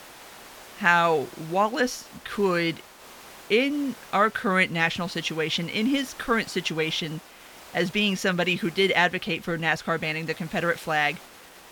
how Wallace could, in our current national situation, in his current situation as being somebody who did advocate for NASCAR banning the Confederate flag,